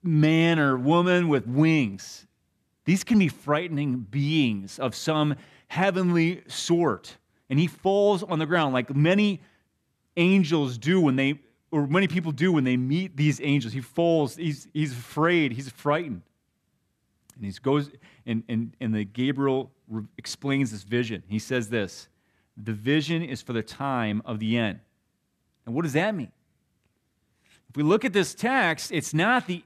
man or woman with wings. These can be frightening beings of some heavenly sort. And he falls on the ground like many angels do when they, or many people do when they meet these angels. He falls, He's he's afraid, he's frightened and he goes and, and, and the gabriel re- explains this vision he says this the vision is for the time of the end and what does that mean if we look at this text it's not the